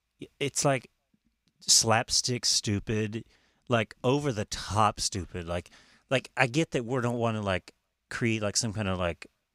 It's like slapstick stupid, like over the top stupid, like like I get that we don't want to like create like some kind of like